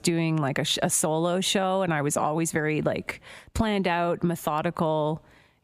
doing like a, sh- a solo show, and I was always very like planned out, methodical.